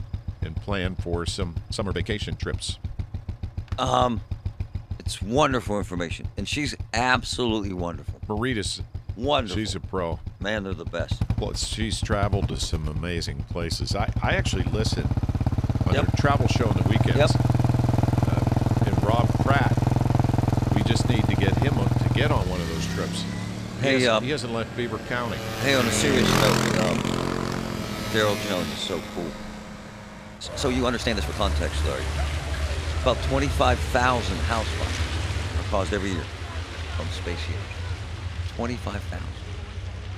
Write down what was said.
and plan for some summer vacation trips. Um, it's wonderful information, and she's absolutely wonderful. Marita's wonderful. She's a pro. Man, they're the best. Plus, she's traveled to some amazing places. I, I actually listen on yep. their travel show on the weekends. Yep. Uh, and Rob Pratt, we just need to get him on, to get on one of those trips. He hey, hasn't, um, he hasn't left Beaver County. Hey, on a serious note, um, Daryl Jones is so cool. S- so you understand this for context, Larry. About 25,000 house fires are caused every year from space heaters. 25,000.